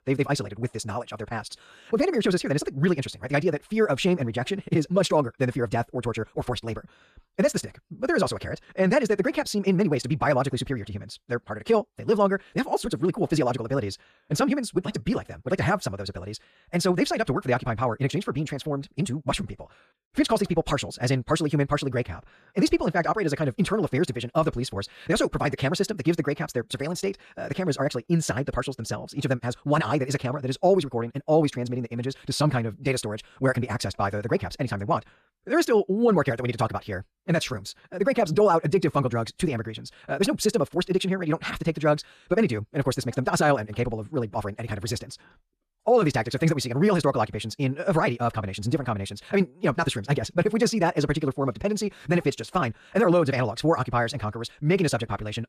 they've, they've isolated with this knowledge of their pasts. What Vandermeer shows us here then is something really interesting, right? The idea that fear of shame and rejection is much stronger than the fear of death or torture or forced labor. And that's the stick. But there is also a carrot, and that is that the gray caps seem in many ways to be biologically superior to humans. They're harder to kill, they live longer, they have all sorts of really cool physiological abilities. And some humans would like to be like them, would like to have some of those abilities. And so they've signed up to work for the occupying power in exchange for being transformed into mushroom people. Finch calls these people partials, as in partially human, partially gray cap. And these people, in fact, operate as a kind of internal affairs division of the police force. They also provide the camera system that gives the gray caps their surveillance state. Uh, the cameras are actually inside the partials themselves. Each of them has one eye that is a camera that is always recording and always transmitting the images to some kind of data storage where it can be accessed by the, the gray caps anytime they want. There is still one more carrot that we need to talk about here. And that's shrooms. Uh, the gray caps dole out addictive fungal drugs to the ambergrisians. Uh, there's no system of forced addiction here, right? You don't have to take the drugs, but many do. And of course, this makes them docile and incapable of really offering any kind of resistance. All of these tactics are things that we see in real historical occupations in a variety of combinations, in different combinations. I mean, you know, not the shrimps, I guess. But if we just see that as a particular form of dependency, then it fits just fine. And there are loads of analogs for occupiers and conquerors making a subject population